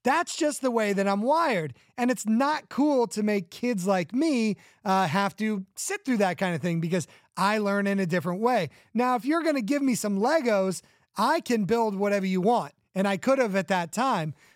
that's just the way that i'm wired and it's not cool to make kids like me uh, have to sit through that kind of thing because i learn in a different way now if you're going to give me some legos i can build whatever you want and i could have at that time